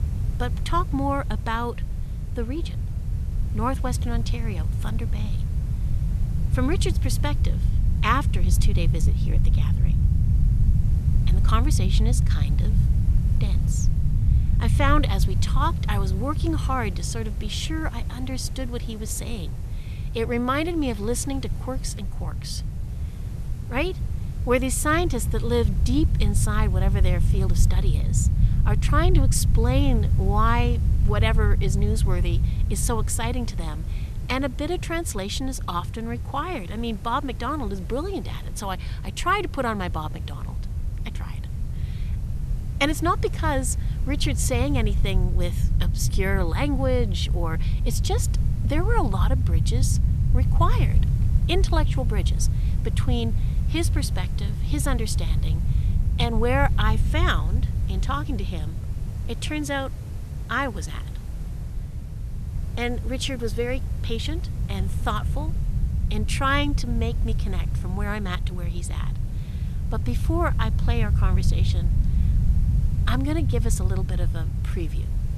but talk more about the region, Northwestern Ontario, Thunder Bay. From Richard's perspective after his two-day visit here at the gathering. And the conversation is kind of dense. I found as we talked, I was working hard to sort of be sure I understood what he was saying. It reminded me of listening to Quirks and Quirks right where these scientists that live deep inside whatever their field of study is are trying to explain why whatever is newsworthy is so exciting to them and a bit of translation is often required i mean bob mcdonald is brilliant at it so i i try to put on my bob mcdonald i tried and it's not because richard's saying anything with obscure language or it's just there were a lot of bridges required Intellectual bridges between his perspective, his understanding, and where I found in talking to him, it turns out I was at. And Richard was very patient and thoughtful in trying to make me connect from where I'm at to where he's at. But before I play our conversation, I'm going to give us a little bit of a preview